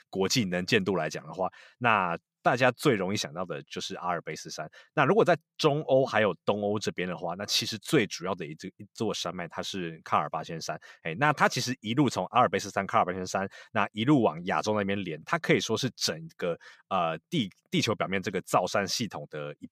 国际能见度来讲的话，那。大家最容易想到的就是阿尔卑斯山。那如果在中欧还有东欧这边的话，那其实最主要的一一一座山脉它是卡尔巴仙山。哎，那它其实一路从阿尔卑斯山、喀尔巴仙山，那一路往亚洲那边连，它可以说是整个呃地地球表面这个造山系统的一